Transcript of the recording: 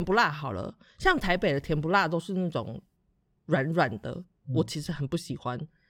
不辣好了，像台北的甜不辣都是那种软软的、嗯，我其实很不喜欢